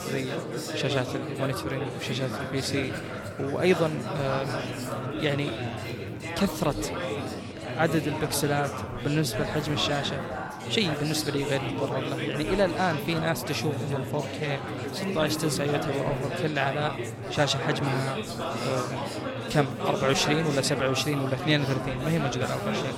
زي شاشات المونيتورنج وشاشات البي سي وايضا يعني كثره عدد البكسلات بالنسبة لحجم الشاشة شيء بالنسبة لي غير مبرر له يعني إلى الآن في ناس تشوف أن الفور كي 16 تسعة يعتبر أوفر كل على شاشة حجمها ام كم 24 ولا 27 ولا 32 ما هي موجودة على 24